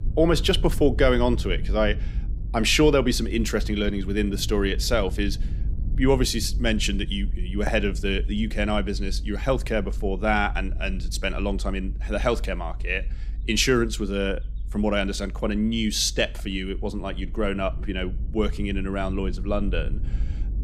Almost just before going on to it, because I'm i sure there'll be some interesting learnings within the story itself, is you obviously mentioned that you you were head of the, the UK and I business, you were healthcare before that, and, and had spent a long time in the healthcare market. Insurance was a from what I understand, quite a new step for you. It wasn't like you'd grown up, you know, working in and around Lloyds of London.